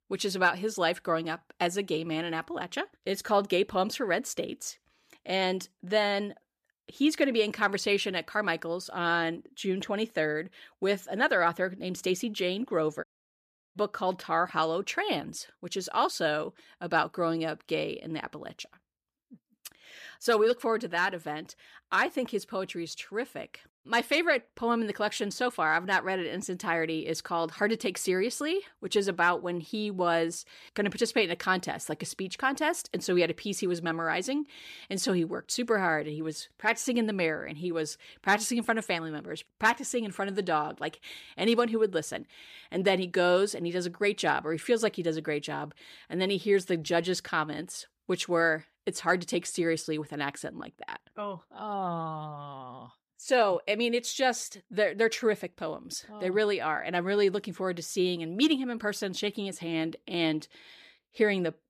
which is about his life growing up as a gay man in Appalachia. It's called Gay Poems for Red States. And then he's gonna be in conversation at Carmichael's on June twenty third with another author named Stacy Jane Grover, new book called Tar Hollow Trans, which is also about growing up gay in the Appalachia. So, we look forward to that event. I think his poetry is terrific. My favorite poem in the collection so far, I've not read it in its entirety, is called Hard to Take Seriously, which is about when he was going to participate in a contest, like a speech contest. And so, he had a piece he was memorizing. And so, he worked super hard and he was practicing in the mirror and he was practicing in front of family members, practicing in front of the dog, like anyone who would listen. And then he goes and he does a great job, or he feels like he does a great job. And then he hears the judge's comments, which were, it's hard to take seriously with an accent like that. Oh. Oh. So, I mean, it's just, they're, they're terrific poems. Oh. They really are. And I'm really looking forward to seeing and meeting him in person, shaking his hand, and hearing the